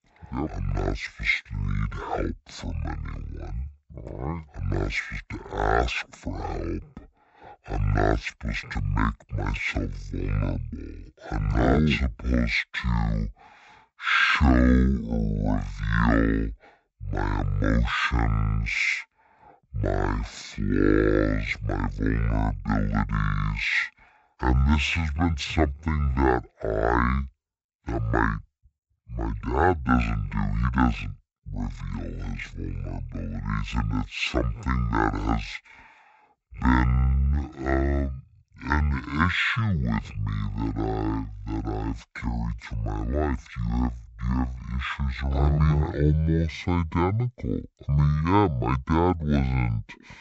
Yep. I'm not supposed to need help from anyone. All right. I'm not supposed to ask for help. I'm not supposed to make myself vulnerable. I'm no. not supposed to show or reveal my emotions my flaws my vulnerabilities and this has been something that i that my my dad doesn't do he doesn't reveal his vulnerabilities and it's something that has been uh an issue with me that i that i've carried through my life do you have do you have issues around that i mean that? almost identical i mean yeah my dad wasn't